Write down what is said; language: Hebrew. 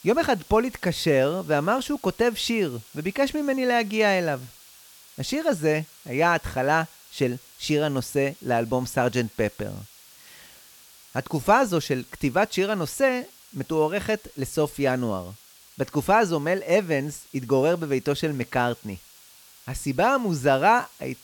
יום אחד פול התקשר ואמר שהוא כותב שיר וביקש ממני להגיע אליו. השיר הזה היה ההתחלה של שיר הנושא לאלבום סרג'נט פפר. התקופה הזו של כתיבת שיר הנושא, מתוארכת לסוף ינואר. בתקופה הזו מל אבנס התגורר בביתו של מקארטני. הסיבה המוזרה